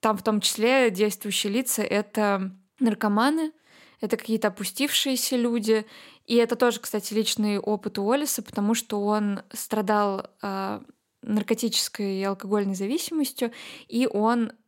там в том числе действующие лица — это наркоманы, это какие-то опустившиеся люди. И это тоже, кстати, личный опыт Уоллиса, потому что он страдал наркотической и алкогольной зависимостью, и он